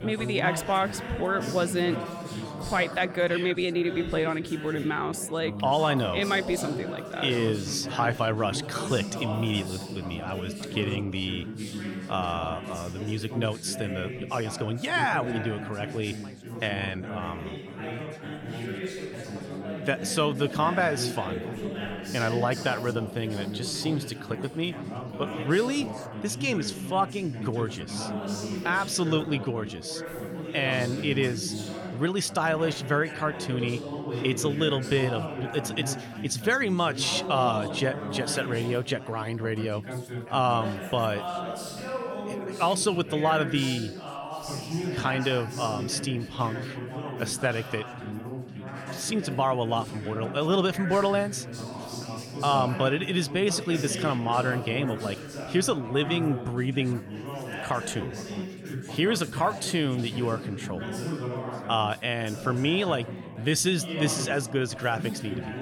maybe the xbox port wasn't quite that good or maybe yeah. it needed to be played on a keyboard and mouse like all i know it might be something like that is hi-fi rush clicked immediately with me i was getting the uh, uh the music notes then the audience going yeah when you do it correctly and um that, so the combat is fun, and I like that rhythm thing, and it just seems to click with me. But really, this game is fucking gorgeous, absolutely gorgeous, and it is really stylish, very cartoony. It's a little bit of it's it's it's very much uh, jet Jet Set Radio, Jet Grind Radio, um, but it, also with a lot of the kind of um, steampunk aesthetic that seems to borrow a lot from border a little bit from borderlands um but it, it is basically this kind of modern game of like here's a living breathing cartoon here's a cartoon that you are controlling uh and for me like this is this is as good as graphics need to be